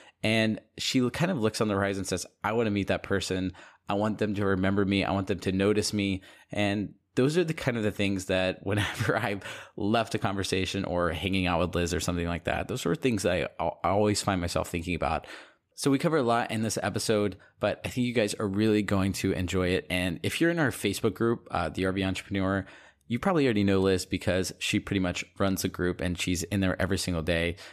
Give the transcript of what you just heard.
And she kind of looks on the horizon and says, I want to meet that person. I want them to remember me. I want them to notice me. And those are the kind of the things that whenever I've left a conversation or hanging out with Liz or something like that, those are things that I always find myself thinking about. So, we cover a lot in this episode, but I think you guys are really going to enjoy it. And if you're in our Facebook group, uh, The RB Entrepreneur, you probably already know Liz because she pretty much runs the group and she's in there every single day.